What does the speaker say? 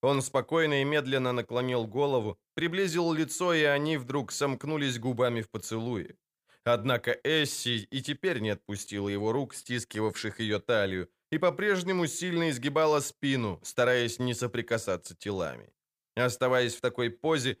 Он спокойно и медленно наклонил голову, приблизил лицо, и они вдруг сомкнулись губами в поцелуе. Однако Эсси и теперь не отпустила его рук, стискивавших ее талию, и по-прежнему сильно изгибала спину, стараясь не соприкасаться телами. Оставаясь в такой позе,